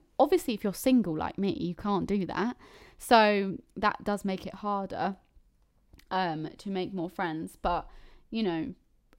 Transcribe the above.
Obviously if you're single like me, you can't do that. So that does make it harder um to make more friends. But, you know,